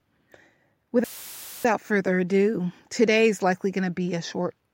without further ado, today is likely going to be a short,